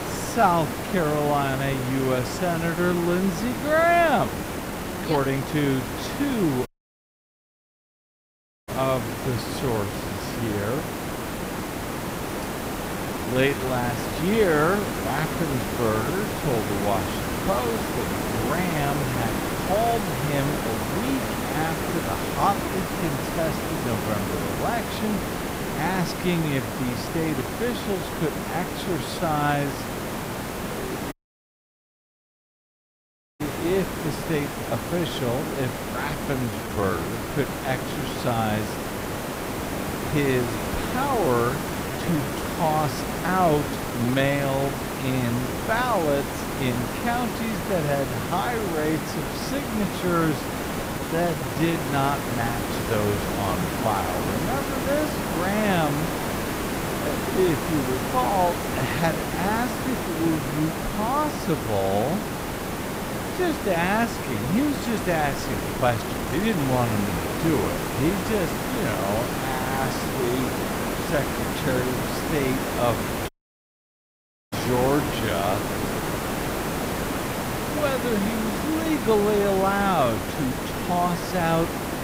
South Carolina U.S. Senator Lindsey Graham, yep. according to two of the sources here. Late last year, Raffensberger told the Washington Post that Graham had called him a week after the hotly contested November election, asking if the state officials could exercise, if the state official, if Raffensberger could exercise his power to toss out mailed in ballots in counties that had high rates of signatures that did not match those on file. Remember this? Graham, if you recall, had asked if it would be possible. Just asking. He was just asking questions. He didn't want him to do it. He just, you know, asked the Secretary of State of Georgia whether he was legally allowed to toss out